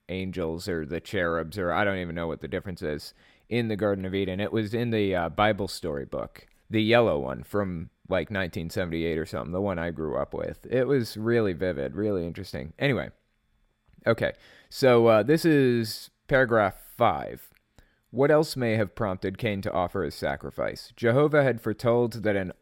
angels or the cherubs or I don't even know what the difference is in the garden of Eden. It was in the uh, Bible story book, the yellow one from like 1978 or something, the one I grew up with. It was really vivid, really interesting. Anyway, okay. So, uh, this is paragraph 5. What else may have prompted Cain to offer his sacrifice? Jehovah had foretold that an